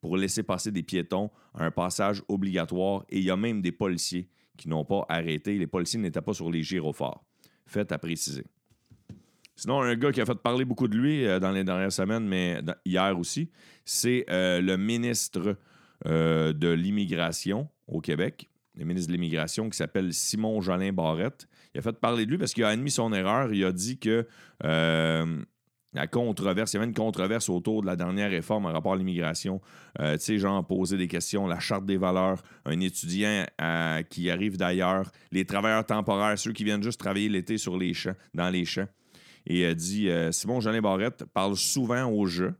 pour laisser passer des piétons à un passage obligatoire et il y a même des policiers qui n'ont pas arrêté. Les policiers n'étaient pas sur les gyrophares. Faites à préciser. Sinon, un gars qui a fait parler beaucoup de lui dans les dernières semaines, mais hier aussi, c'est euh, le ministre euh, de l'Immigration au Québec, le ministre de l'Immigration qui s'appelle Simon Jolin Barrette. Il a fait parler de lui parce qu'il a admis son erreur. Il a dit que euh, la controverse, il y avait une controverse autour de la dernière réforme en rapport à l'immigration. Euh, tu sais, genre posé des questions, la charte des valeurs, un étudiant à, qui arrive d'ailleurs, les travailleurs temporaires, ceux qui viennent juste travailler l'été sur les champs, dans les champs. Et il a dit, euh, Simon, Jeannet Barrette parle souvent au jeu.